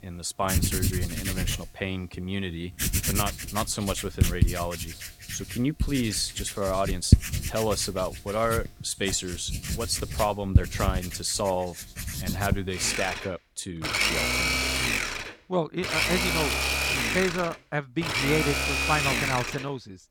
in the spine surgery and interventional pain community but not not so much within radiology so can you please just for our audience tell us about what are spacers what's the problem they're trying to solve and how do they stack up to the alternatives well as you know spacers have been created for spinal canal stenosis